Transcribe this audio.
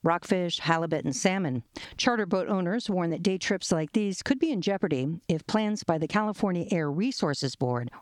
rockfish, halibut, and salmon. Charter boat owners warn that day trips like these could be in jeopardy if plans by the California Air Resources Board,